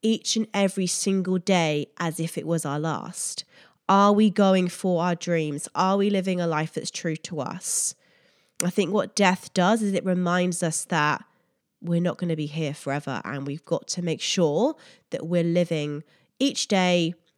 each and every single day as if it was our last? Are we going for our dreams? Are we living a life that's true to us? I think what death does is it reminds us that we're not gonna be here forever and we've got to make sure that we're living each day